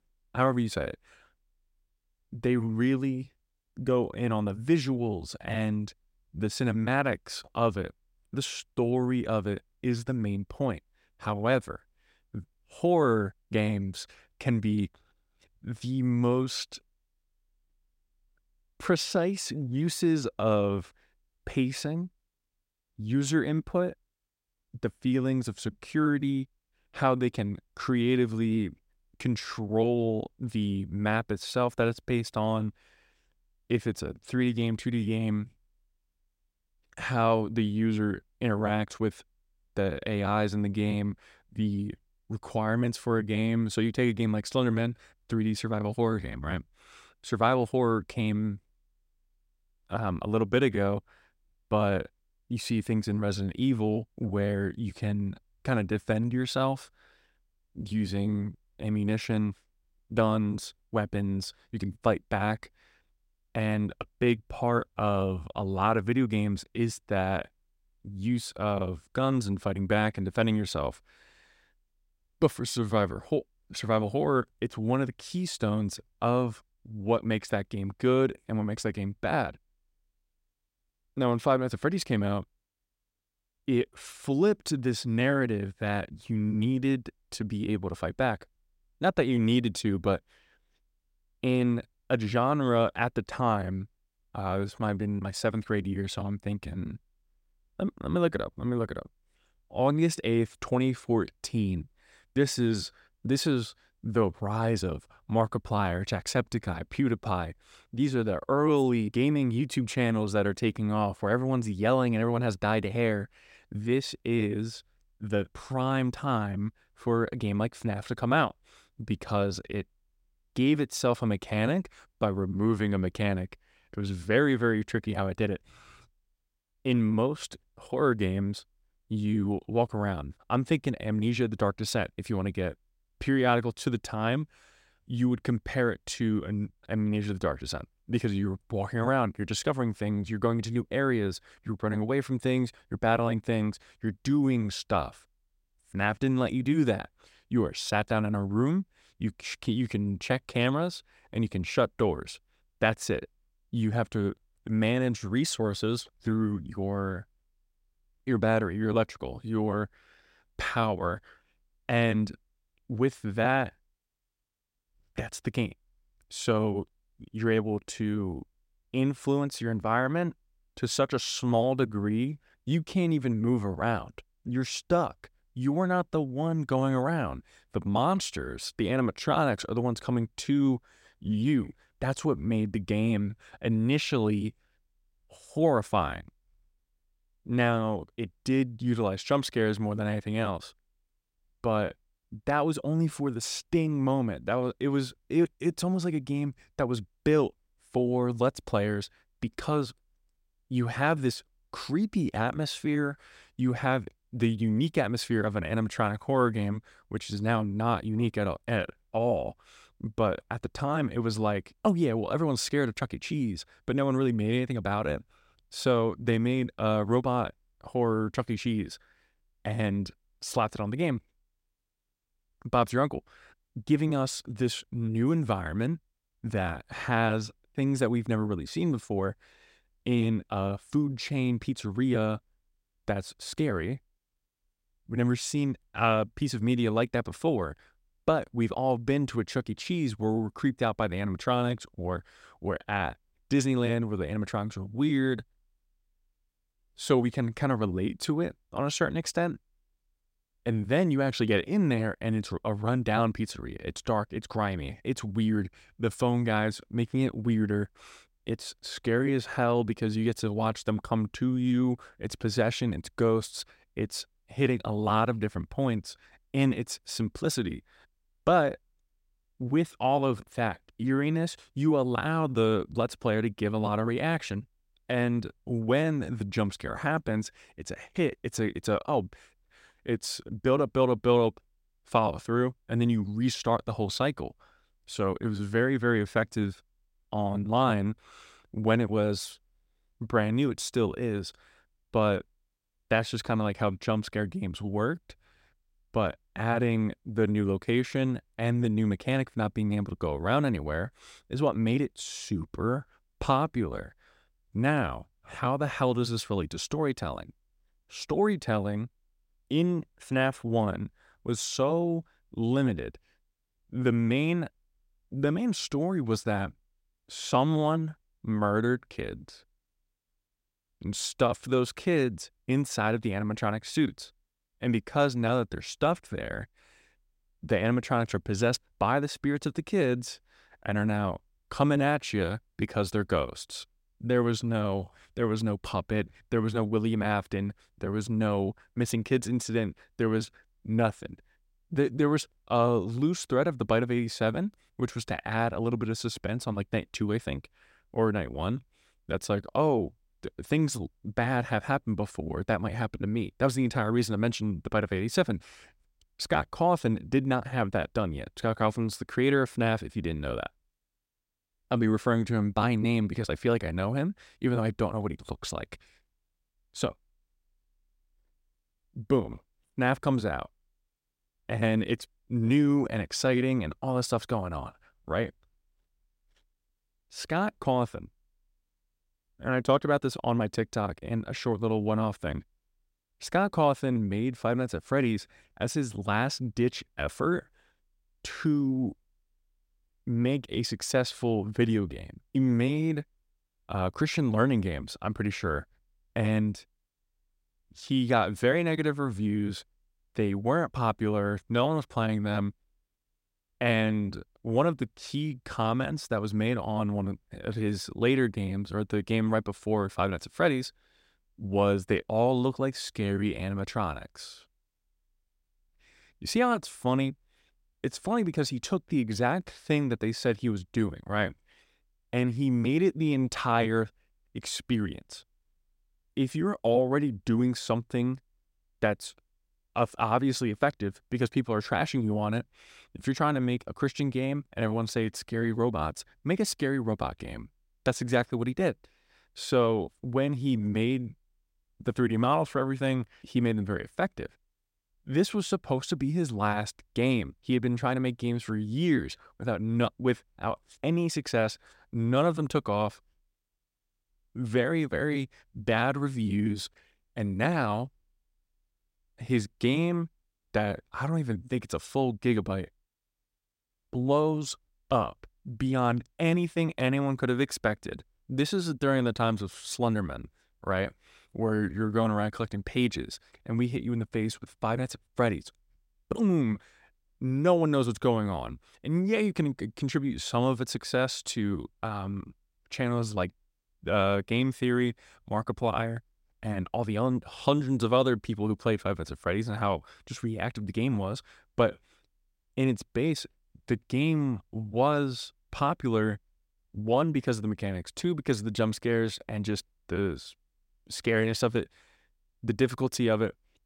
however you say it, they really go in on the visuals and the cinematics of it. The story of it is the main point. However, horror games can be the most. Precise uses of pacing, user input, the feelings of security, how they can creatively control the map itself that it's based on, if it's a three D game, two D game, how the user interacts with the AIs in the game, the requirements for a game. So you take a game like Slenderman, three D survival horror game, right? Survival horror came um, a little bit ago, but you see things in Resident Evil where you can kind of defend yourself using ammunition, guns, weapons, you can fight back. And a big part of a lot of video games is that use of guns and fighting back and defending yourself. But for survivor ho- survival horror, it's one of the keystones of what makes that game good and what makes that game bad. Now, when Five Nights at Freddy's came out, it flipped this narrative that you needed to be able to fight back. Not that you needed to, but in a genre at the time, uh, this might have been my seventh grade year. So I'm thinking, let me, let me look it up. Let me look it up. August eighth, twenty fourteen. This is this is. The rise of Markiplier, Jacksepticeye, PewDiePie. These are the early gaming YouTube channels that are taking off where everyone's yelling and everyone has dyed hair. This is the prime time for a game like FNAF to come out because it gave itself a mechanic by removing a mechanic. It was very, very tricky how it did it. In most horror games, you walk around. I'm thinking Amnesia The Dark Descent, if you want to get. Periodical to the time, you would compare it to an, an Age of the Dark Descent because you're walking around, you're discovering things, you're going to new areas, you're running away from things, you're battling things, you're doing stuff. FNAF didn't let you do that. You are sat down in a room. You you can check cameras and you can shut doors. That's it. You have to manage resources through your your battery, your electrical, your power, and with that, that's the game. So you're able to influence your environment to such a small degree, you can't even move around. You're stuck. You're not the one going around. The monsters, the animatronics, are the ones coming to you. That's what made the game initially horrifying. Now, it did utilize jump scares more than anything else, but. That was only for the sting moment. That was, it. Was it? It's almost like a game that was built for let's players because you have this creepy atmosphere. You have the unique atmosphere of an animatronic horror game, which is now not unique at all, at all. But at the time, it was like, oh yeah, well everyone's scared of Chuck E. Cheese, but no one really made anything about it. So they made a robot horror Chuck E. Cheese and slapped it on the game. Bob's your uncle giving us this new environment that has things that we've never really seen before in a food chain pizzeria that's scary. We've never seen a piece of media like that before, but we've all been to a Chuck E. Cheese where we're creeped out by the animatronics or we're at Disneyland where the animatronics are weird. So we can kind of relate to it on a certain extent. And then you actually get in there, and it's a rundown pizzeria. It's dark. It's grimy. It's weird. The phone guys making it weirder. It's scary as hell because you get to watch them come to you. It's possession. It's ghosts. It's hitting a lot of different points in its simplicity, but with all of that eeriness, you allow the let's player to give a lot of reaction. And when the jump scare happens, it's a hit. It's a. It's a oh. It's build up, build up, build up, follow through, and then you restart the whole cycle. So it was very, very effective online when it was brand new. It still is, but that's just kind of like how jump scare games worked. But adding the new location and the new mechanic of not being able to go around anywhere is what made it super popular. Now, how the hell does this relate to storytelling? Storytelling. In FNAF 1 was so limited. The main the main story was that someone murdered kids and stuffed those kids inside of the animatronic suits. And because now that they're stuffed there, the animatronics are possessed by the spirits of the kids and are now coming at you because they're ghosts there was no there was no puppet there was no william afton there was no missing kids incident there was nothing there was a loose thread of the bite of 87 which was to add a little bit of suspense on like night two i think or night one that's like oh th- things bad have happened before that might happen to me that was the entire reason i mentioned the bite of 87 scott coffin did not have that done yet scott coffin's the creator of fnaf if you didn't know that I'll be referring to him by name because I feel like I know him, even though I don't know what he looks like. So, boom, NAF comes out, and it's new and exciting and all this stuff's going on, right? Scott Cawthon, and I talked about this on my TikTok in a short little one-off thing. Scott Cawthon made Five Nights at Freddy's as his last-ditch effort to... Make a successful video game. He made uh, Christian learning games, I'm pretty sure, and he got very negative reviews. They weren't popular, no one was playing them. And one of the key comments that was made on one of his later games, or the game right before Five Nights at Freddy's, was they all look like scary animatronics. You see how it's funny? It's funny because he took the exact thing that they said he was doing, right? And he made it the entire experience. If you're already doing something that's obviously effective because people are trashing you on it, if you're trying to make a Christian game and everyone says it's scary robots, make a scary robot game. That's exactly what he did. So when he made the 3D models for everything, he made them very effective. This was supposed to be his last game. He had been trying to make games for years without, no, without any success. None of them took off. Very, very bad reviews, and now his game, that I don't even think it's a full gigabyte, blows up beyond anything anyone could have expected. This is during the times of Slenderman, right? Where you're going around collecting pages, and we hit you in the face with Five Nights at Freddy's, boom! No one knows what's going on, and yeah, you can c- contribute some of its success to um, channels like uh, Game Theory, Markiplier, and all the un- hundreds of other people who played Five Nights at Freddy's and how just reactive the game was. But in its base, the game was popular, one because of the mechanics, two because of the jump scares, and just the scariness of it the difficulty of it